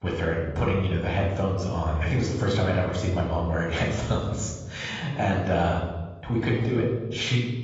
with her and putting, you know, the headphones on. I think it was the first time I'd ever seen my mom wearing headphones. And uh, we couldn't do it. She,